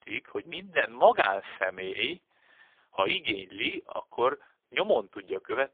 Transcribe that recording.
hogy minden magánszemély, ha igényli, akkor nyomon tudja